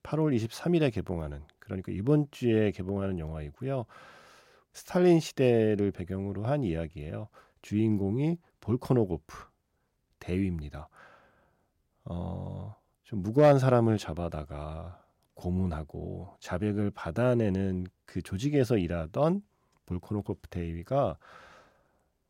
8월 23일에 개봉하는 그러니까 이번 주에 개봉하는 영화이고요. 스탈린 시대를 배경으로 한 이야기예요. 주인공이 볼코노고프 대위입니다. 어, 좀무고한 사람을 잡아다가 고문하고 자백을 받아내는 그 조직에서 일하던 볼코노고프 대위가